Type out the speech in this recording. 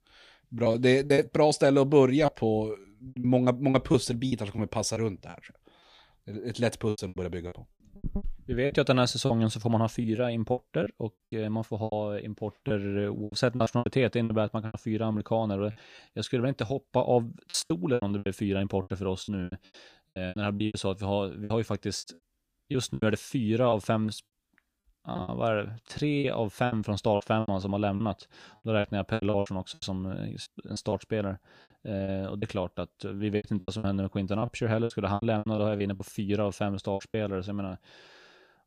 bra. Det, det är ett bra ställe att börja på. Många, många pusselbitar som kommer passa runt det här. Ett lätt pussel att börja bygga på. Vi vet ju att den här säsongen så får man ha fyra importer och man får ha importer oavsett nationalitet. Det innebär att man kan ha fyra amerikaner. Jag skulle väl inte hoppa av stolen om det blev fyra importer för oss nu. Eh, när det har blivit så att vi har, vi har ju faktiskt, just nu är det fyra av fem Uh, är det? Tre av fem från startfemman som har lämnat. Då räknar jag Pelle Larsson också som en startspelare. Uh, och det är klart att vi vet inte vad som händer med Quinton Upshur heller. Skulle han lämna, då är vi inne på fyra av fem startspelare. Så jag menar,